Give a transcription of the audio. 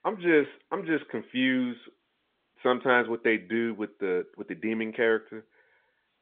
i'm just i'm just confused sometimes what they do with the with the demon character